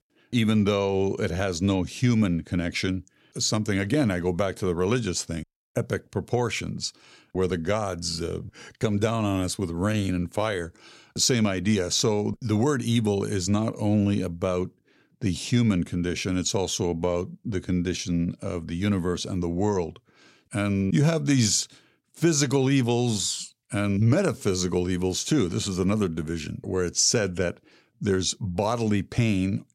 Even though it has no human connection. Something, again, I go back to the religious thing epic proportions, where the gods uh, come down on us with rain and fire. Same idea. So the word evil is not only about the human condition, it's also about the condition of the universe and the world. And you have these physical evils and metaphysical evils too. This is another division where it's said that there's bodily pain.